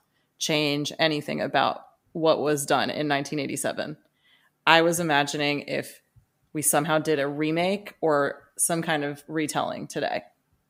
change anything about what was done in 1987, I was imagining if we somehow did a remake or some kind of retelling today. Love